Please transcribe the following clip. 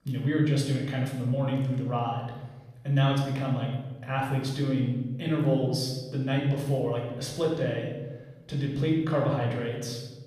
you know, we were just doing it kind of from the morning through the ride. And now it's become like athletes doing intervals the night before, like a split day to deplete carbohydrates